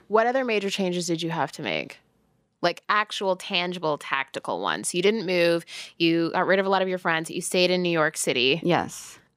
What other major changes did you have to make? Like actual, tangible, tactical ones. You didn't move, you got rid of a lot of your friends, you stayed in New York City. Yes.